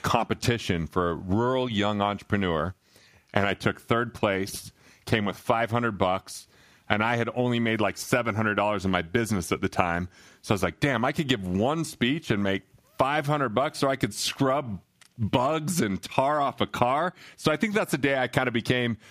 competition for a rural young entrepreneur, and I took third place, came with 500 bucks, and I had only made like 700 dollars in my business at the time. So I was like, "Damn, I could give one speech and make 500 bucks, or I could scrub bugs and tar off a car." So I think that's the day I kind of became